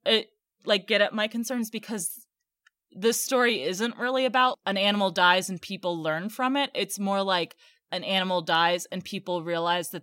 it like get at my concerns because this story isn't really about an animal dies and people learn from it. It's more like an animal dies and people realize